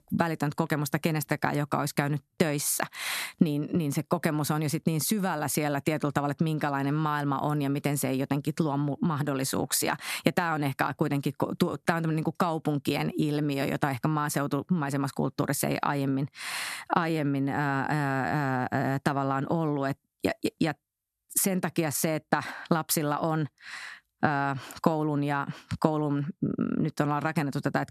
välitöntä kokemusta kenestäkään, joka olisi käynyt töissä, niin, niin se kokemus on jo sitten niin syvällä siellä tietyllä tavalla, että minkälainen maailma on ja miten se ei jotenkin luo mahdollisuuksia. Ja tämä on ehkä kuitenkin, tämä on niin kaupunkien ilmiö, jota ehkä maaseutumaisemmassa kulttuurissa ei aiemmin aiemmin ää, ää, ää, tavallaan ollut. Et, ja, ja sen takia se, että lapsilla on ää, koulun ja koulun, nyt ollaan rakennettu tätä,